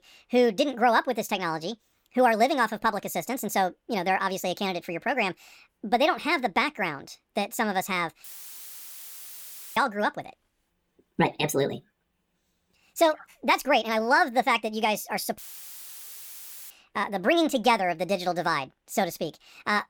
who didn't grow up with this technology, who are living off of public assistance. And so, you know, they're obviously a candidate for your program, but they don't have the background that some of us have, all grew up with it. Right. Absolutely. So that's great. And I love the fact that you guys are supporting, uh, the bringing together of the digital divide so to speak uh,